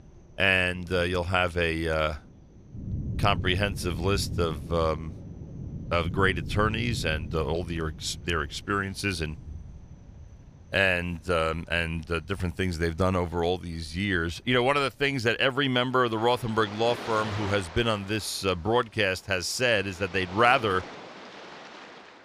and uh, you'll have a uh, comprehensive list of. Um, of great attorneys and uh, all their their experiences and and um, and uh, different things they've done over all these years. You know, one of the things that every member of the Rothenberg Law Firm who has been on this uh, broadcast has said is that they'd rather